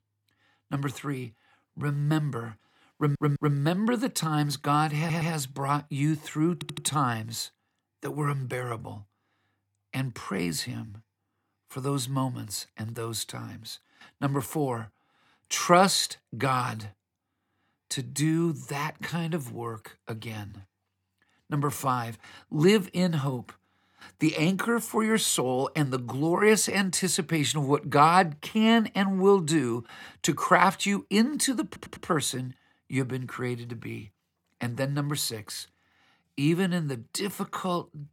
Number three, remember. Remember the times God has brought you through, times that were unbearable, and praise Him for those moments and those times. Number four, trust God to do that kind of work again. Number five, live in hope, the anchor for your soul and the glorious anticipation of what God can and will do to craft you into the person. You have been created to be. And then, number six, even in the difficult,